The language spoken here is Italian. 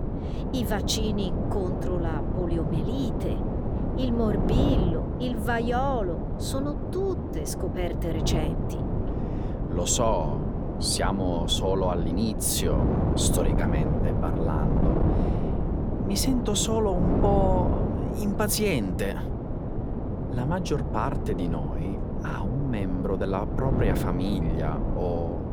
i vaccini contro la poliomelite, il morbillo, il vaiolo sono tutte scoperte recenti. Lo so, siamo solo all'inizio, storicamente parlando. Mi sento solo un po' impaziente. La maggior parte di noi ha un membro della propria famiglia o